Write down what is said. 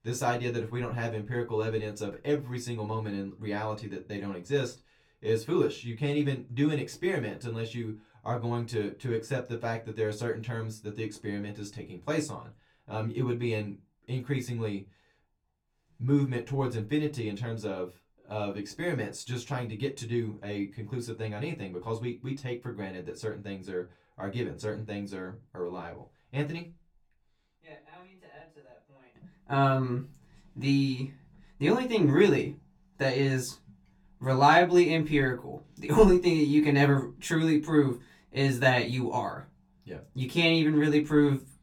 this idea that if we don't have empirical evidence of every single moment in reality that they don't exist is foolish you can't even do an experiment unless you are going to, to accept the fact that there are certain terms that the experiment is taking place on um, it would be an increasingly movement towards infinity in terms of, of experiments just trying to get to do a conclusive thing on anything because we, we take for granted that certain things are, are given certain things are, are reliable anthony yeah, I mean, to add to that point, um, the the only thing really that is reliably empirical, the only thing that you can ever truly prove is that you are. Yeah. You can't even really prove